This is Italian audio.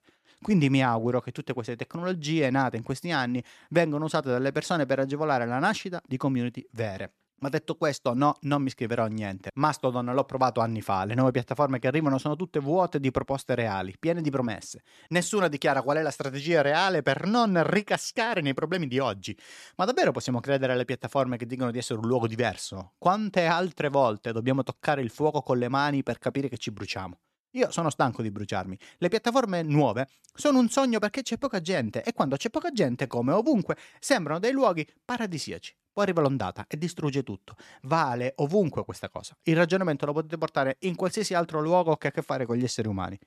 Quindi mi auguro che tutte queste tecnologie nate in questi anni vengano usate dalle persone per agevolare la nascita di community vere. Ma detto questo, no, non mi scriverò niente. Mastodon l'ho provato anni fa. Le nuove piattaforme che arrivano sono tutte vuote di proposte reali, piene di promesse. Nessuna dichiara qual è la strategia reale per non ricascare nei problemi di oggi. Ma davvero possiamo credere alle piattaforme che dicono di essere un luogo diverso? Quante altre volte dobbiamo toccare il fuoco con le mani per capire che ci bruciamo? Io sono stanco di bruciarmi. Le piattaforme nuove sono un sogno perché c'è poca gente, e quando c'è poca gente, come ovunque, sembrano dei luoghi paradisiaci. Poi arriva l'ondata e distrugge tutto. Vale ovunque questa cosa. Il ragionamento lo potete portare in qualsiasi altro luogo che ha a che fare con gli esseri umani.